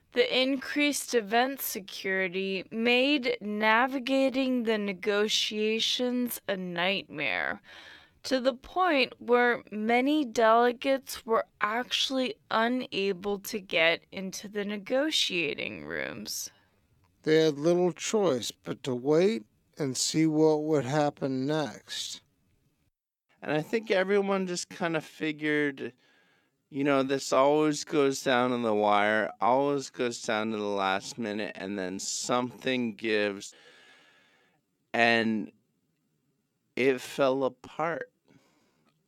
The increased event security made navigating the negotiations a nightmare, to the point where many delegates were actually unable to get into the negotiating rooms. They had little choice but to wait and see what would happen next. And I think everyone just kind of figured you know, this always goes down on the wire, always goes down to the last minute, and then something gives, and it fell apart